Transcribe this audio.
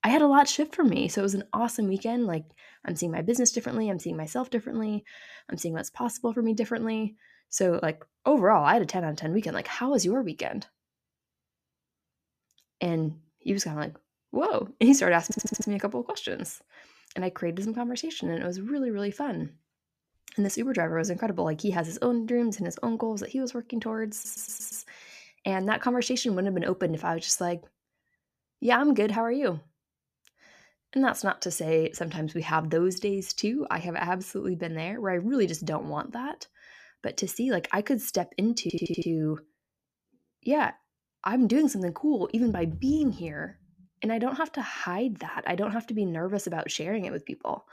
I had a lot shift for me. So it was an awesome weekend. Like, I'm seeing my business differently. I'm seeing myself differently. I'm seeing what's possible for me differently. So, like, Overall, I had a 10 out of 10 weekend. Like, how was your weekend? And he was kind of like, whoa. And he started asking me a couple of questions. And I created some conversation and it was really, really fun. And this Uber driver was incredible. Like, he has his own dreams and his own goals that he was working towards. And that conversation wouldn't have been open if I was just like, yeah, I'm good. How are you? And that's not to say sometimes we have those days too. I have absolutely been there where I really just don't want that. But to see, like, I could step into yeah, I'm doing something cool even by being here, and I don't have to hide that. I don't have to be nervous about sharing it with people,